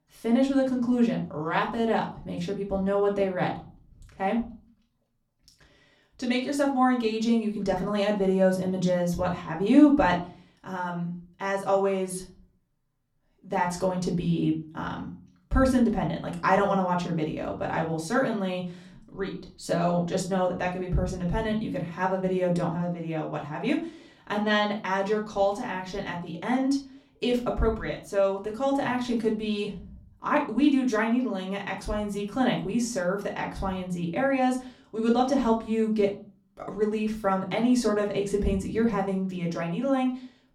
finish with a conclusion wrap it up make sure people know what they read okay to make yourself more engaging you can definitely add videos images what have you but um, as always that's going to be um, person dependent. Like, I don't want to watch your video, but I will certainly read. So, just know that that could be person dependent. You could have a video, don't have a video, what have you, and then add your call to action at the end if appropriate. So, the call to action could be: I, we do dry needling at X, Y, and Z Clinic. We serve the X, Y, and Z areas. We would love to help you get relief from any sort of aches and pains that you're having via dry needling.